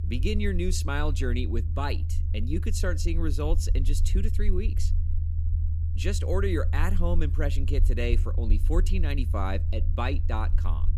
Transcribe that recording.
Begin your new smile journey with Bite, and you could start seeing results in just two to three weeks. Just order your at home impression kit today for only $14.95 at bite.com.